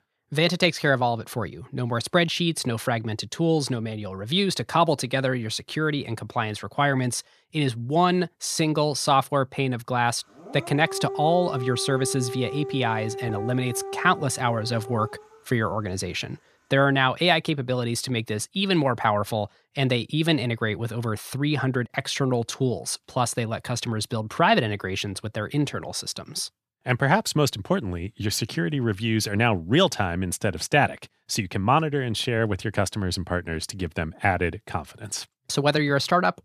Vanta takes care of all of it for you. No more spreadsheets, no fragmented tools, no manual reviews to cobble together your security and compliance requirements. It is one single software pane of glass. That connects to all of your services via APIs and eliminates countless hours of work for your organization. There are now AI capabilities to make this even more powerful, and they even integrate with over 300 external tools. Plus, they let customers build private integrations with their internal systems. And perhaps most importantly, your security reviews are now real time instead of static, so you can monitor and share with your customers and partners to give them added confidence. So whether you're a startup